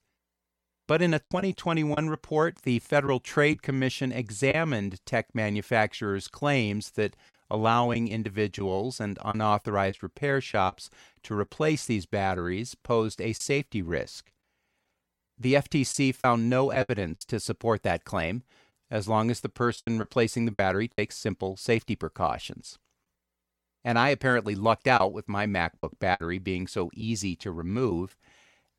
But in a 2021 report, the Federal Trade Commission examined tech manufacturers' claims that. Allowing individuals and unauthorized repair shops to replace these batteries posed a safety risk. The FTC found no evidence to support that claim, as long as the person replacing the battery takes simple safety precautions. And I apparently lucked out with my MacBook battery being so easy to remove.